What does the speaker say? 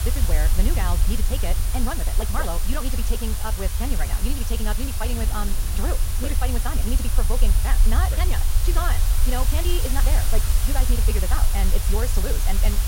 This is where the new gals need to take it and run with it. Like Marlo, right. you don't need to be taking up with Kenya right now. You need to be taking up, you need to be fighting with um Drew. You right. need to be fighting with Sonia. You need to be provoking them, not right. Kenya. She's gone. Yeah. You know, Candy is not there. Like, you guys need to figure this out, and it's yours to lose. And and